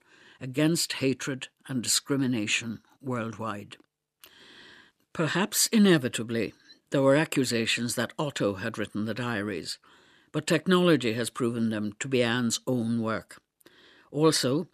against hatred and discrimination worldwide. Perhaps inevitably, there were accusations that Otto had written the diaries, but technology has proven them to be Anne's own work. Also,